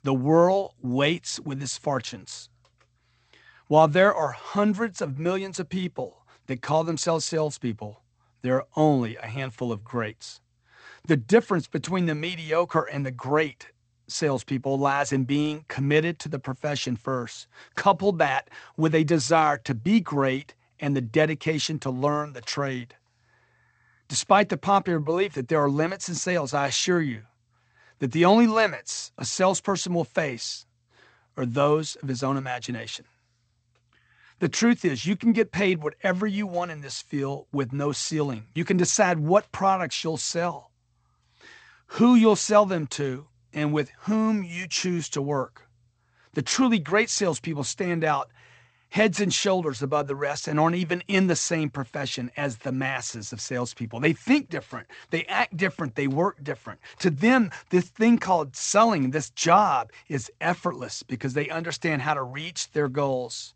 The world waits with its fortunes. While there are hundreds of millions of people that call themselves salespeople, there are only a handful of greats. The difference between the mediocre and the great salespeople lies in being committed to the profession first, coupled that with a desire to be great and the dedication to learn the trade. Despite the popular belief that there are limits in sales, I assure you that the only limits a salesperson will face are those of his own imagination. The truth is, you can get paid whatever you want in this field with no ceiling. You can decide what products you'll sell, who you'll sell them to, and with whom you choose to work. The truly great salespeople stand out heads and shoulders above the rest and aren't even in the same profession as the masses of salespeople. They think different, they act different, they work different. To them, this thing called selling, this job, is effortless because they understand how to reach their goals.